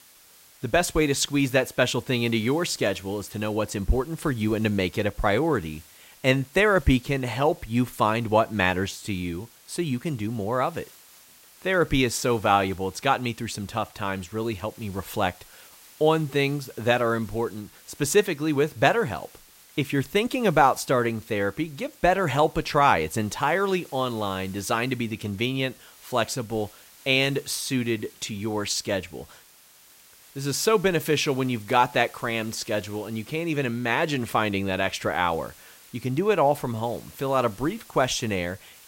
The best way to squeeze that special thing into your schedule is to know what's important for you and to make it a priority. And therapy can help you find what matters to you so you can do more of it. Therapy is so valuable. It's gotten me through some tough times, really helped me reflect on things that are important, specifically with BetterHelp. If you're thinking about starting therapy, give BetterHelp a try. It's entirely online, designed to be the convenient, flexible, and suited to your schedule. This is so beneficial when you've got that crammed schedule and you can't even imagine finding that extra hour. You can do it all from home. Fill out a brief questionnaire,